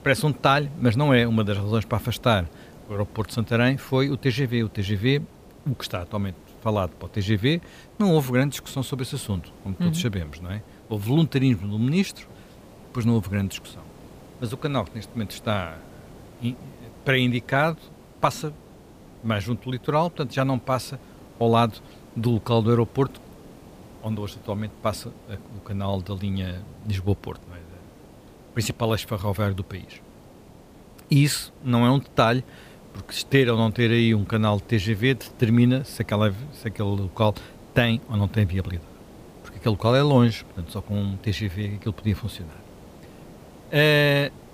Parece um detalhe, mas não é. Uma das razões para afastar o aeroporto de Santarém foi o TGV. O TGV, o que está atualmente falado para o TGV, não houve grande discussão sobre esse assunto, como todos uhum. sabemos, não é? Houve voluntarismo do ministro, pois não houve grande discussão. Mas o canal que neste momento está in, pré-indicado passa mais junto ao litoral, portanto, já não passa ao lado do local do aeroporto onde hoje, atualmente, passa a, o canal da linha Lisboa-Porto, não é? da principal esfarro do país. E isso não é um detalhe, porque se ter ou não ter aí um canal de TGV determina se, aquela, se aquele local tem ou não tem viabilidade. Porque aquele local é longe, portanto, só com um TGV aquilo podia funcionar. Uh,